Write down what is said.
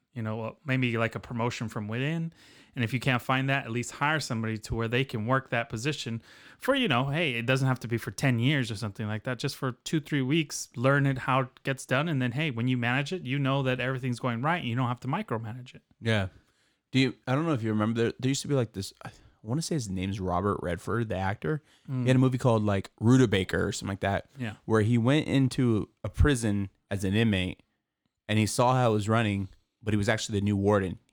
you know, maybe like a promotion from within. And if you can't find that, at least hire somebody to where they can work that position for, you know, hey, it doesn't have to be for ten years or something like that. Just for two, three weeks, learn it how it gets done, and then hey, when you manage it, you know that everything's going right. And you don't have to micromanage it. Yeah. Do you, I don't know if you remember there used to be like this I want to say his name's Robert Redford, the actor. Mm. He had a movie called like Rudabaker or something like that. Yeah. Where he went into a prison as an inmate and he saw how it was running, but he was actually the new warden.